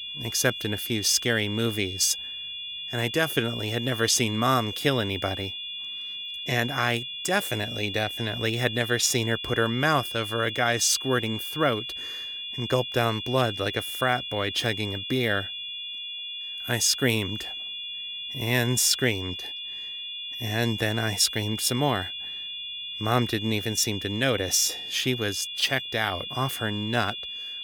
except in a few scary movies. And I definitely had never seen Mom kill anybody. And I definitely, definitely had never seen her put her mouth over a guy's squirting throat and gulp down blood like a frat boy chugging a beer. I screamed. And screamed. And then I screamed some more. Mom didn't even seem to notice. She was checked out, off her nut,